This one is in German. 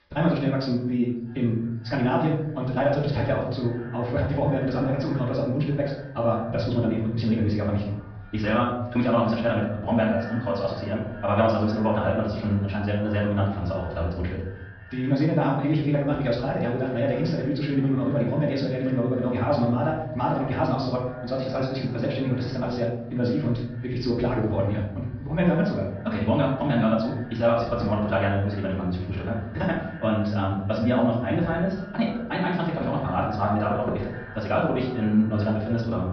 dreimal so schnell wachsen wie in Skandinavien. Und leider trifft das Gleiche auch zu. Auf die Brombeeren und das andere ganze Unkraut, was auf dem Grundstück wächst, aber das muss man dann eben ein bisschen regelmäßiger vernichten. Ich selber tue mich ja immer noch ein bisschen schwer damit, Brombeeren als Unkraut zu assoziieren, aber wir haben uns da so ein bisschen drüber unterhalten, und das ist schon anscheinend sehr eine sehr dominante Pflanze, auch auf Davids Grundstück. Die Neuseeländer haben ähnliche Fehler gemacht wie die Australier. Die haben gedacht, naja, der Ginster, der blüht so schön, den bringen wir mal rüber. Die Brombeeren, die essen wir gerne, die bringen wir rüber, genau wie Hasen und Mader. Mader dann, um die Hasen auszurotten. Und so hat sich das alles ein bisschen verselbstständigt und das ist dann alles sehr invasiv und wirklich zur Plage geworden hier. Und Brombeeren gehören dazu, leider. Okay, die Brombeeren, Brombeeren gehören dazu. Ich selber habe sie trotzdem immer noch total gerne im Müsli, wenn ich mal ein Müsli frühstücke. und ähm, was mir auch noch eingefallen ist. Ah ne, ein, einen Fun-Fact habe ich auch noch parat. Und zwar hatte mir David auch berichtet, dass egal wo du dich in Neuseeland befindest oder